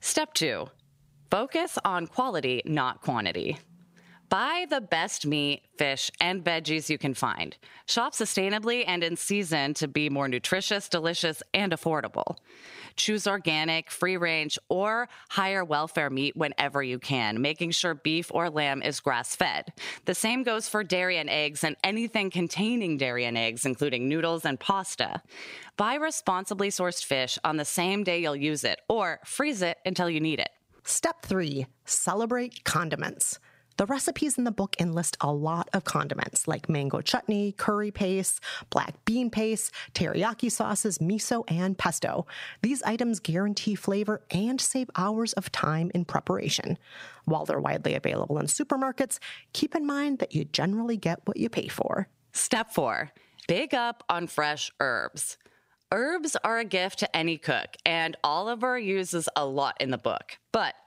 Step two focus on quality, not quantity. Buy the best meat, fish, and veggies you can find. Shop sustainably and in season to be more nutritious, delicious, and affordable. Choose organic, free range, or higher welfare meat whenever you can, making sure beef or lamb is grass fed. The same goes for dairy and eggs and anything containing dairy and eggs, including noodles and pasta. Buy responsibly sourced fish on the same day you'll use it, or freeze it until you need it. Step three celebrate condiments. The recipes in the book enlist a lot of condiments like mango chutney, curry paste, black bean paste, teriyaki sauces, miso, and pesto. These items guarantee flavor and save hours of time in preparation. While they're widely available in supermarkets, keep in mind that you generally get what you pay for. Step four big up on fresh herbs. Herbs are a gift to any cook, and Oliver uses a lot in the book. But